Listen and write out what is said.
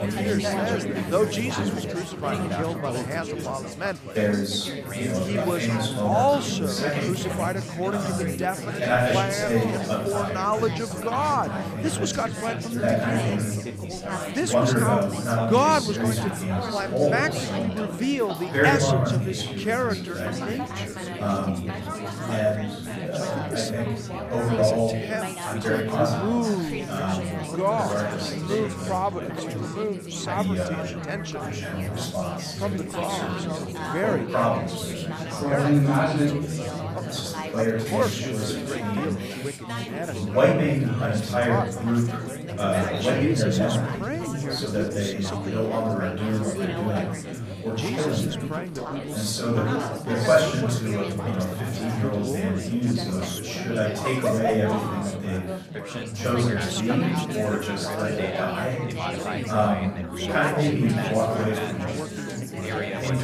Peter says that though Jesus was crucified and killed by the hands of lawless men he was also crucified according to the definite plan and foreknowledge of God this was God's plan from the beginning this was how God was going to climactically reveal the essence of his character and nature so i think this this attempt to remove God, to remove providence, to remove sovereignty and intention from the cross is a very dangerous error. Of course, we learn a great deal about wicked humanity when we look at Christ at the cross, but Jesus is praying here that we will see something more than that. Jesus is praying that we will see and savor the glory and splendor of God what a strange thing to find so many so-called christian pastors working against